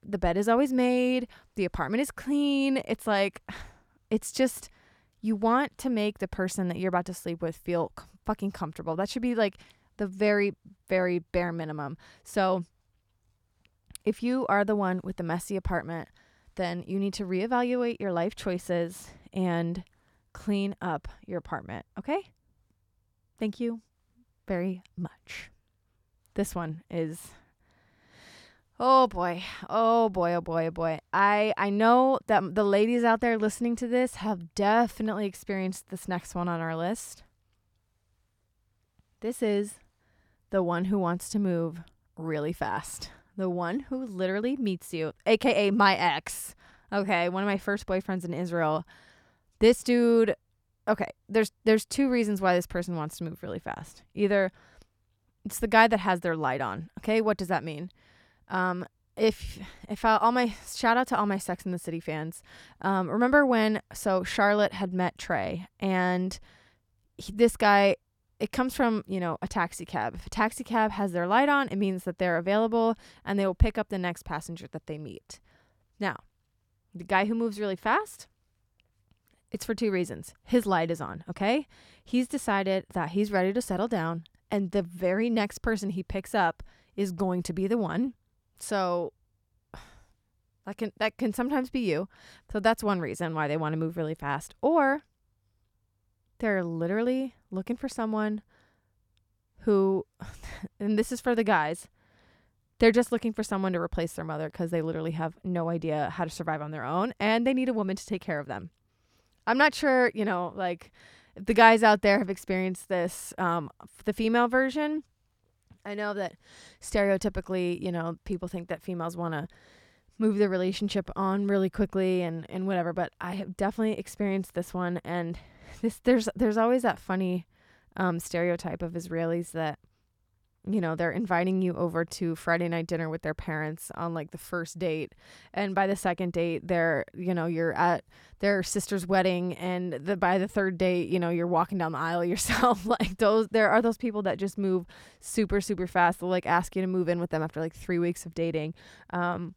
the bed is always made. The apartment is clean. It's like, it's just, you want to make the person that you're about to sleep with feel c- fucking comfortable. That should be like the very, very bare minimum. So if you are the one with the messy apartment, then you need to reevaluate your life choices and clean up your apartment, okay? Thank you very much. This one is Oh boy. Oh boy, oh boy, oh boy. I I know that the ladies out there listening to this have definitely experienced this next one on our list. This is the one who wants to move really fast. The one who literally meets you, aka my ex. Okay, one of my first boyfriends in Israel this dude okay there's, there's two reasons why this person wants to move really fast either it's the guy that has their light on okay what does that mean um, if, if i all my shout out to all my sex and the city fans um, remember when so charlotte had met trey and he, this guy it comes from you know a taxi cab if a taxi cab has their light on it means that they're available and they will pick up the next passenger that they meet now the guy who moves really fast it's for two reasons. His light is on, okay? He's decided that he's ready to settle down, and the very next person he picks up is going to be the one. So that can, that can sometimes be you. So that's one reason why they want to move really fast. Or they're literally looking for someone who, and this is for the guys, they're just looking for someone to replace their mother because they literally have no idea how to survive on their own and they need a woman to take care of them. I'm not sure, you know, like the guys out there have experienced this, um, the female version. I know that stereotypically, you know, people think that females want to move the relationship on really quickly and and whatever. But I have definitely experienced this one, and this there's there's always that funny um, stereotype of Israelis that you know, they're inviting you over to Friday night dinner with their parents on like the first date. And by the second date they're you know, you're at their sister's wedding and the, by the third date, you know, you're walking down the aisle yourself. like those there are those people that just move super, super fast. They'll like ask you to move in with them after like three weeks of dating. Um